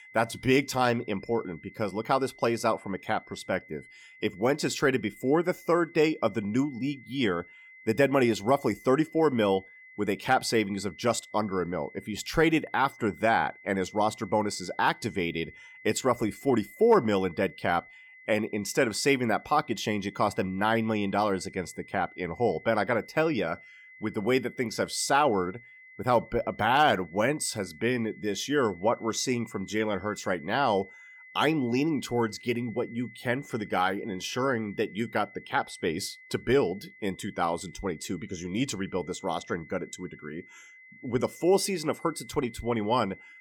That's big time important, because look how this plays out from a cap perspective. If Wentz is traded before the third day of the new league year, the dead money is roughly 34 mil, with a cap savings of just under a mil. If he's traded after that, and his roster bonus is activated, it's roughly 44 mil in dead cap, and instead of saving that pocket change, it cost him $9 million against the cap in whole. Ben, I got to tell you, with the way that things have soured, with how b- a bad Wentz has been this year, what we're seeing from Jalen Hurts right now, I'm leaning towards getting what you can for the guy and ensuring that you've got the cap space to build in 2022 because you need to rebuild this roster and gut it to a degree. With a full season of Hurts in 2021,